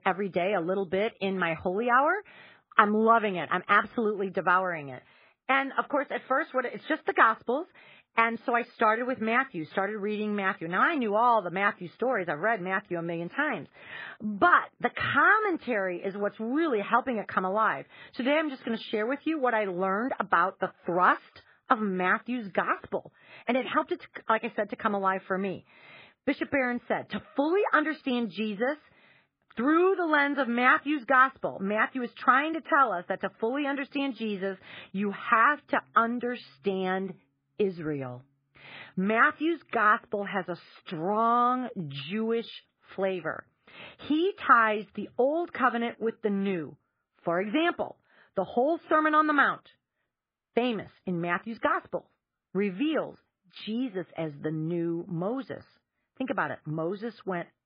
every day a little bit in my holy hour. I'm loving it, I'm absolutely devouring it. And of course at first what it's just the gospels and so I started with Matthew started reading Matthew. Now I knew all the Matthew stories. I've read Matthew a million times. But the commentary is what's really helping it come alive. Today I'm just going to share with you what I learned about the thrust of Matthew's gospel and it helped it to, like I said to come alive for me. Bishop Barron said to fully understand Jesus Through the lens of Matthew's gospel, Matthew is trying to tell us that to fully understand Jesus, you have to understand Israel. Matthew's gospel has a strong Jewish flavor. He ties the old covenant with the new. For example, the whole Sermon on the Mount, famous in Matthew's gospel, reveals Jesus as the new Moses. Think about it Moses went